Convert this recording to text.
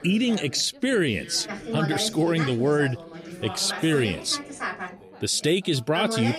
eating experience underscoring the word experience. The steak is brought to you